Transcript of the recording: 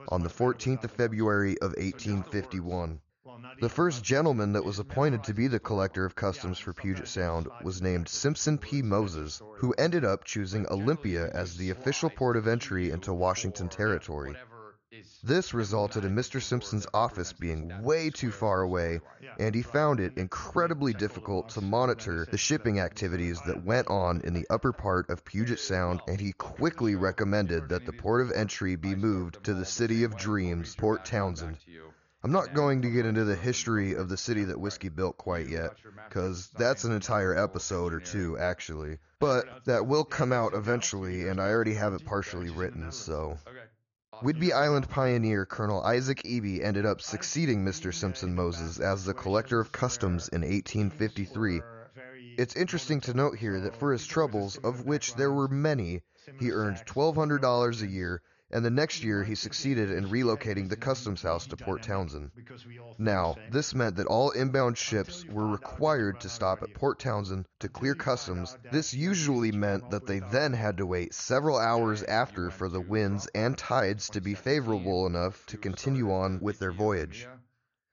on the 14th of February of 1851. The first gentleman that was appointed to be the Collector of Customs for Puget Sound was named Simpson P. Moses, who ended up choosing Olympia as the official port of entry into Washington Territory. This resulted in Mr. Simpson's office being way too far away, and he found it incredibly difficult to monitor the shipping activities that went on in the upper part of Puget Sound, and he quickly recommended that the port of entry be moved to the City of Dreams, Port Townsend. I'm not going to get into the history of the city that Whiskey built quite yet, because that's an entire episode or two, actually. But that will come out eventually, and I already have it partially written, so. Whidbey Island pioneer Colonel Isaac Eby ended up succeeding Mr. Simpson Moses as the collector of customs in 1853. It's interesting to note here that for his troubles, of which there were many, he earned $1,200 a year and the next year he succeeded in relocating the customs house to Port Townsend. Now, this meant that all inbound ships were required to stop at Port Townsend to clear customs. This usually meant that they then had to wait several hours after for the winds and tides to be favorable enough to continue on with their voyage.